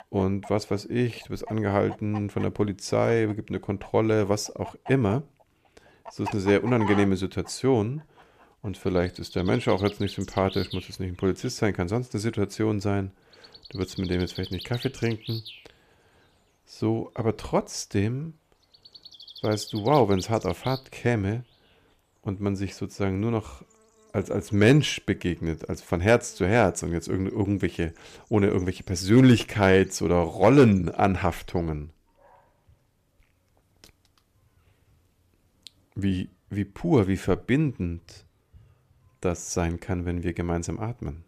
und was weiß ich, du bist angehalten von der Polizei, gibt eine Kontrolle, was auch immer. Es so ist eine sehr unangenehme Situation und vielleicht ist der Mensch auch jetzt nicht sympathisch, muss es nicht ein Polizist sein, kann sonst eine Situation sein. Du würdest mit dem jetzt vielleicht nicht Kaffee trinken. So, aber trotzdem, weißt du, wow, wenn es hart auf hart käme und man sich sozusagen nur noch als, als Mensch begegnet, also von Herz zu Herz und jetzt irg- irgendwelche, ohne irgendwelche Persönlichkeits- oder Rollenanhaftungen. Wie, wie pur, wie verbindend das sein kann, wenn wir gemeinsam atmen.